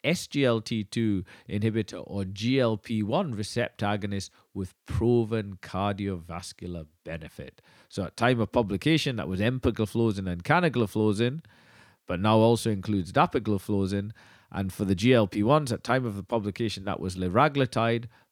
SGLT2 inhibitor or GLP-1 receptor agonist with proven cardiovascular benefit. So, at time of publication, that was empagliflozin and canagliflozin, but now also includes dapagliflozin and for the GLP-1s at the time of the publication that was liraglutide